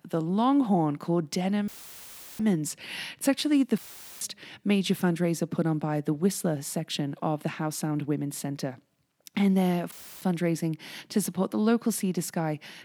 The Longhorn called Denim Diamonds. It's actually the first major fundraiser put on by the Whistler section of the House Sound Women's Center. And they're, of fundraising to support the local Cedar Sky